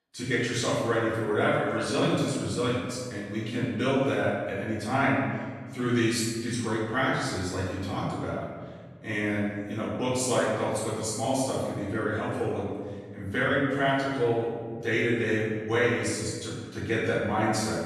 to get yourself ready for whatever. And resilience is resilience. And we can build that at any time through these, these great practices like you talked about. And, you know, books like Don't Sweat the Small Stuff can be very helpful and, and very practical day-to-day ways to, to, to get that mindset